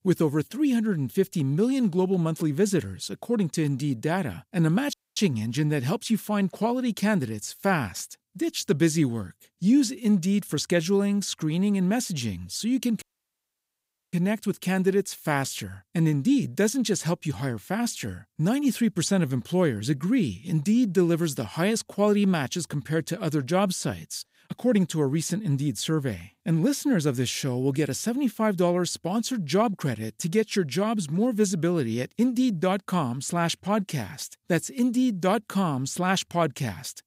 with over 350 million global monthly visitors, according to Indeed data, and a matching engine that helps you find quality candidates fast. Ditch the busy work. Use Indeed for scheduling, screening, and messaging so you can connect with candidates faster. And Indeed doesn't just help you hire faster. 93% of employers agree Indeed delivers the highest quality matches compared to other job sites, according to a recent Indeed survey. And listeners of this show will get a $75 sponsored job credit to get your jobs more visibility at Indeed.com slash podcast. That's Indeed.com slash podcast.